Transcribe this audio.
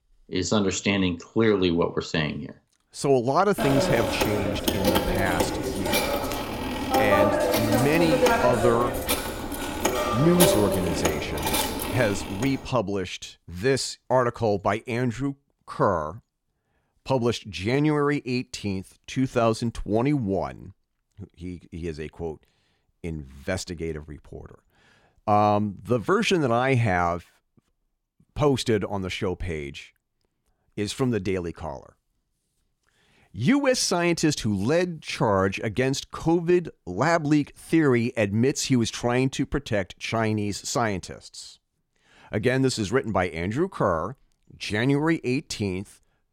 is understanding clearly what we're saying here. So a lot of things have changed in the past year and many other news organizations has republished this article by andrew kerr published january 18th 2021 he, he is a quote investigative reporter um, the version that i have posted on the show page is from the daily caller u.s scientist who led charge against covid lab leak theory admits he was trying to protect chinese scientists again this is written by andrew kerr january 18